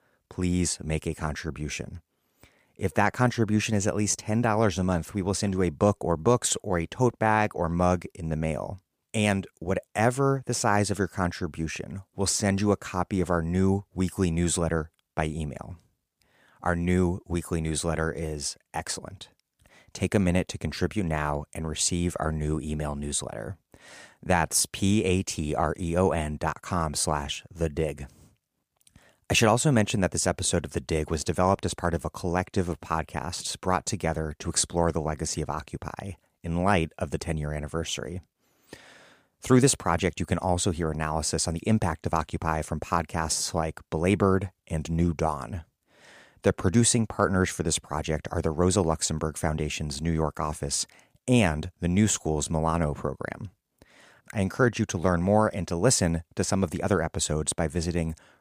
please make a contribution if that contribution is at least $10 a month we will send you a book or books or a tote bag or mug in the mail and whatever the size of your contribution, we'll send you a copy of our new weekly newsletter by email. Our new weekly newsletter is excellent. Take a minute to contribute now and receive our new email newsletter. That's p a t r e o n dot com slash the dig. I should also mention that this episode of The Dig was developed as part of a collective of podcasts brought together to explore the legacy of Occupy in light of the 10 year anniversary. Through this project you can also hear analysis on the impact of occupy from podcasts like Belabored and New Dawn. The producing partners for this project are the Rosa Luxemburg Foundation's New York office and the New School's Milano program. I encourage you to learn more and to listen to some of the other episodes by visiting